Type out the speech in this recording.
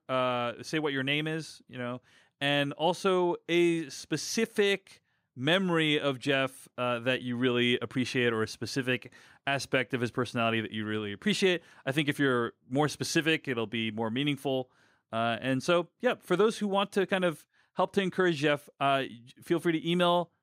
say what your name is, you know, and also a specific memory of Jeff uh, that you really appreciate or a specific aspect of his personality that you really appreciate. I think if you're more specific, it'll be more meaningful. Uh, and so, yeah, for those who want to kind of. Help to encourage Jeff. Uh, feel free to email